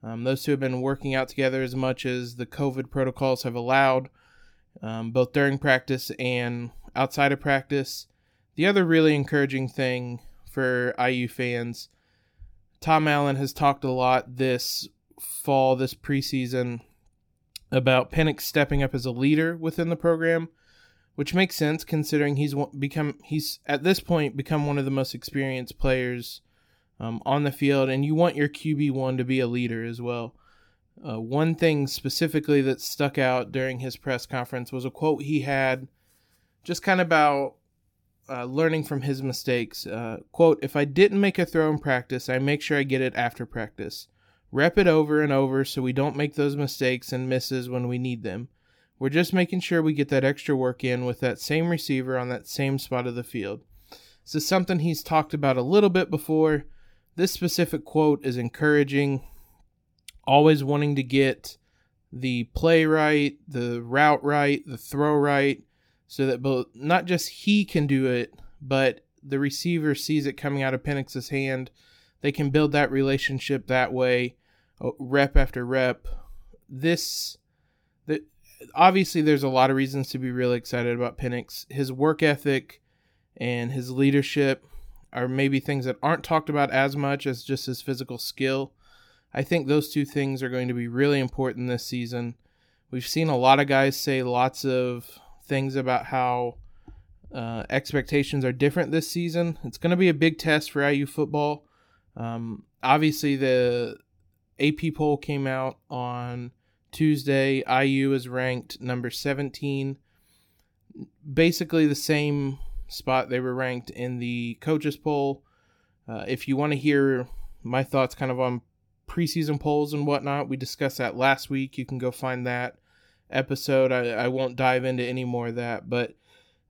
Um, those two have been working out together as much as the COVID protocols have allowed, um, both during practice and outside of practice. The other really encouraging thing for IU fans, Tom Allen has talked a lot this fall, this preseason about pennick stepping up as a leader within the program which makes sense considering he's become he's at this point become one of the most experienced players um, on the field and you want your qb1 to be a leader as well uh, one thing specifically that stuck out during his press conference was a quote he had just kind of about uh, learning from his mistakes uh, quote if i didn't make a throw in practice i make sure i get it after practice Wrap it over and over so we don't make those mistakes and misses when we need them. We're just making sure we get that extra work in with that same receiver on that same spot of the field. This is something he's talked about a little bit before. This specific quote is encouraging. Always wanting to get the play right, the route right, the throw right, so that both, not just he can do it, but the receiver sees it coming out of Penix's hand. They can build that relationship that way, rep after rep. This, the, obviously, there's a lot of reasons to be really excited about Penix. His work ethic and his leadership are maybe things that aren't talked about as much as just his physical skill. I think those two things are going to be really important this season. We've seen a lot of guys say lots of things about how uh, expectations are different this season. It's going to be a big test for IU football. Um, obviously, the AP poll came out on Tuesday. IU is ranked number 17. Basically, the same spot they were ranked in the coaches' poll. Uh, if you want to hear my thoughts kind of on preseason polls and whatnot, we discussed that last week. You can go find that episode. I, I won't dive into any more of that, but.